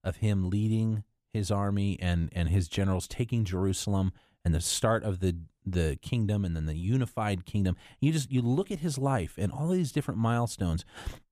of him leading his army and and his generals taking Jerusalem and the start of the the kingdom and then the unified kingdom. You just you look at his life and all these different milestones.